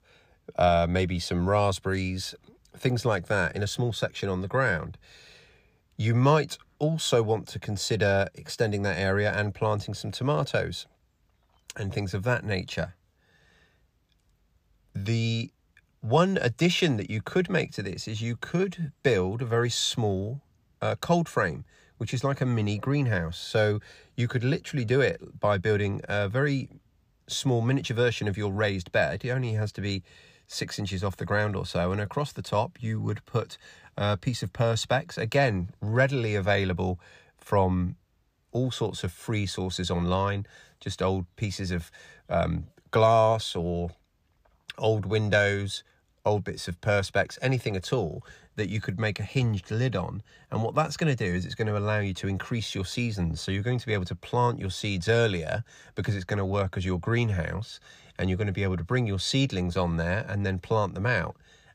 Uh, maybe some raspberries things like that in a small section on the ground you might also want to consider extending that area and planting some tomatoes and things of that nature the one addition that you could make to this is you could build a very small uh, cold frame which is like a mini greenhouse so you could literally do it by building a very Small miniature version of your raised bed. It only has to be six inches off the ground or so. And across the top, you would put a piece of perspex. Again, readily available from all sorts of free sources online just old pieces of um, glass or old windows. Old bits of perspex, anything at all that you could make a hinged lid on. And what that's going to do is it's going to allow you to increase your seasons. So you're going to be able to plant your seeds earlier because it's going to work as your greenhouse. And you're going to be able to bring your seedlings on there and then plant them out.